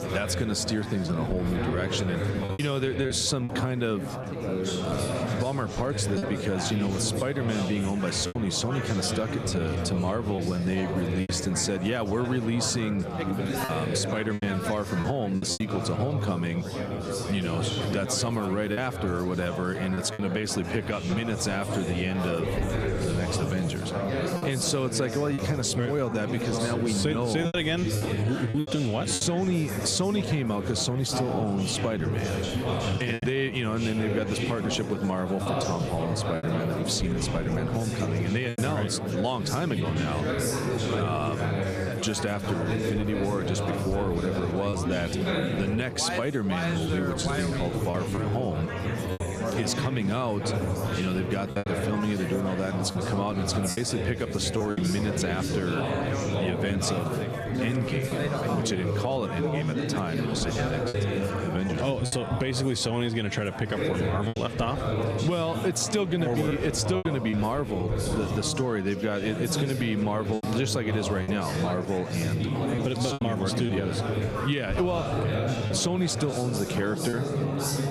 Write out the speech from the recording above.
that's gonna steer things in a whole new direction and you know there, there's some kind of uh bummer parts to this because you know with spider-man being owned by sony sony kind of stuck it to to marvel when they released and said yeah we're releasing um spider-man far from home the sequel to homecoming you know that summer right after or whatever and it's gonna basically pick up minutes after the end of the next avengers and so it's like, well, you kind of spoiled right. that because now we say, know. Say that again. Who, who's doing what? Sony. Sony came out because Sony still owns Spider Man, okay. and they, you know, and, and they've got this partnership with Marvel for Tom Holland Spider Man that we've seen in Spider Man Homecoming, and they announced right. long time ago now, um, just after Infinity War, or just before or whatever it was that the next Spider Man movie, which is being called Far From Home, is coming out. You know they've got that. They're filming it. They're doing all that, and it's going to come out, and it's going to basically pick up the story minutes after the events of Endgame, which oh. they didn't call it Endgame at the time. They just said the next uh, Avengers. Oh, movie. so basically Sony's going to try to pick up where Marvel left off. Well, it's still going to be where, it's still going to be Marvel the the story they've got. It, it's going to be Marvel just like it is right now. Marvel and but, but Sony Marvel are Studios. Yeah. Well, oh, okay. Sony still owns the character.